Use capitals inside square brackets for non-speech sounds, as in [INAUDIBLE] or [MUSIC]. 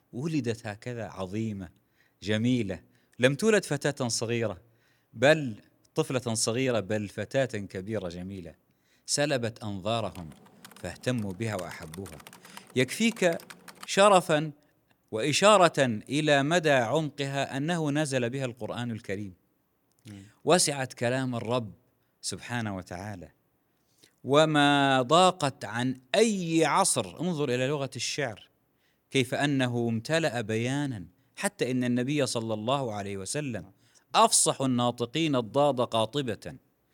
ولدت هكذا عظيمه جميله لم تولد فتاه صغيره بل طفله صغيره بل فتاه كبيره جميله سلبت انظارهم فاهتموا بها واحبوها يكفيك شرفا واشاره الى مدى عمقها انه نزل بها القران الكريم [APPLAUSE] وسعت كلام الرب سبحانه وتعالى وما ضاقت عن أي عصر انظر إلى لغة الشعر كيف أنه امتلأ بيانا حتى إن النبي صلى الله عليه وسلم أفصح الناطقين الضاد قاطبة